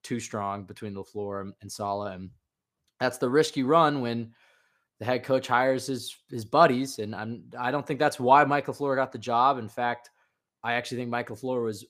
too strong between Lafleur and, and Salah, and that's the risky run when the head coach hires his his buddies. And I'm I i do not think that's why Michael Floor got the job. In fact, I actually think Michael Floor was